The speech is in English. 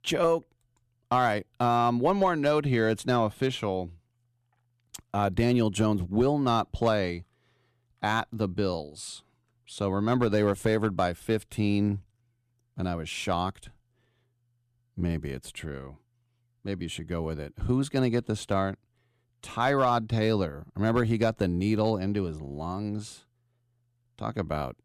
joke. All right, um, one more note here: it's now official. Uh, Daniel Jones will not play at the Bills. So remember, they were favored by 15, and I was shocked. Maybe it's true. Maybe you should go with it. Who's going to get the start? Tyrod Taylor. Remember, he got the needle into his lungs? Talk about